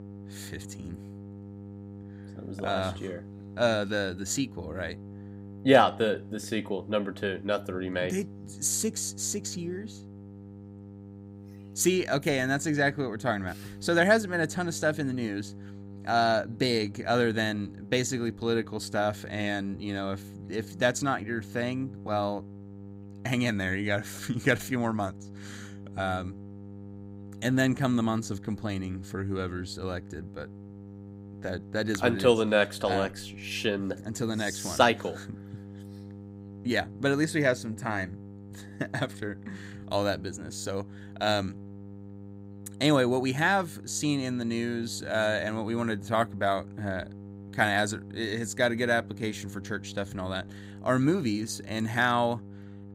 15 that was last uh, year uh, the, the sequel right yeah the, the sequel number two not the remake they, six six years See, okay, and that's exactly what we're talking about. So there hasn't been a ton of stuff in the news, uh, big other than basically political stuff. And you know, if if that's not your thing, well, hang in there. You got a, you got a few more months, um, and then come the months of complaining for whoever's elected. But that that is what until the next uh, election, until the next cycle. One. yeah, but at least we have some time after all that business. So, um. Anyway, what we have seen in the news uh, and what we wanted to talk about, uh, kind of as it, it's got a good application for church stuff and all that, are movies and how